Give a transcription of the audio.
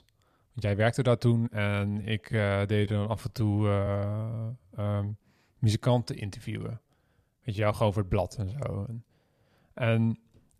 Want jij werkte daar toen en ik uh, deed er af en toe uh, um, muzikanten interviewen. Met jou gewoon voor het blad en zo. En